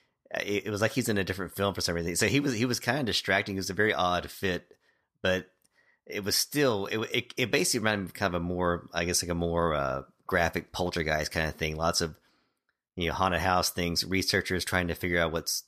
It, it was like he's in a different film for some reason. So he was he was kind of distracting. It was a very odd fit, but it was still it, it, it basically reminded me of kind of a more I guess like a more uh, graphic Poltergeist kind of thing. Lots of you know haunted house things. Researchers trying to figure out what's